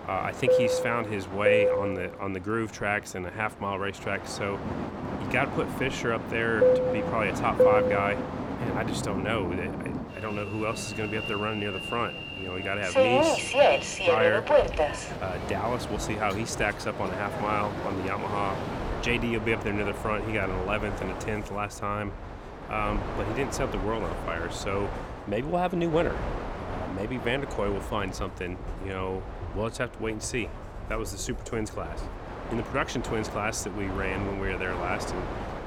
Uh, I think he's found his way on the on the groove tracks and the half mile racetracks, so. You got to put Fisher up there to be probably a top five guy. Man, I just don't know. I, I don't know who else is going to be up there running near the front. You know, you got to have Meese, Breyer, uh, Dallas. We'll see how he stacks up on a half mile on the Yamaha. JD will be up there near the front. He got an 11th and a 10th last time, um, but he didn't set the world on fire. So maybe we'll have a new winner. Uh, maybe Van will find something. You know, we'll just have to wait and see. That was the Super Twins class. In the Production Twins class that we ran when we were there last in, in